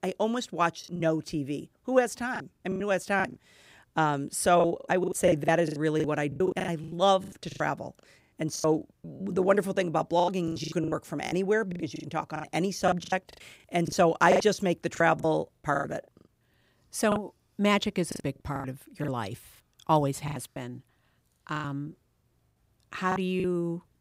I almost watch no TV. Who has time? I mean, who has time? Um, so I would say that is really what I do. And I love to travel. And so, the wonderful thing about blogging is you can work from anywhere because you can talk on any subject. And so, I just make the travel a part of it. So, magic is a big part of your life, always has been. Um, how do you